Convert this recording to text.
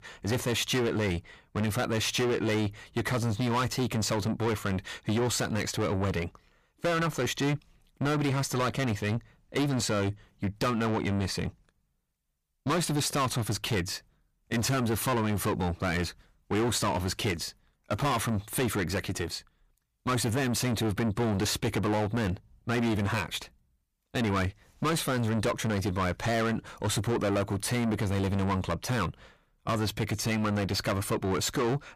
as if they're Stuart Lee, when in fact they're Stuart Lee, your cousin's new IT consultant boyfriend who you're sat next to at a wedding. Fair enough though, Stu. Nobody has to like anything. Even so, you don't know what you're missing. Most of us start off as kids. In terms of following football, that is, we all start off as kids apart from fifa executives most of them seem to have been born despicable old men maybe even hatched anyway most fans are indoctrinated by a parent or support their local team because they live in a one club town others pick a team when they discover football at school